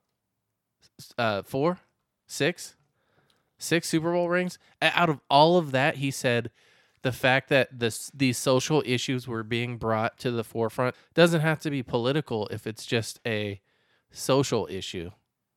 four, six six super bowl rings out of all of that he said the fact that this, these social issues were being brought to the forefront doesn't have to be political if it's just a social issue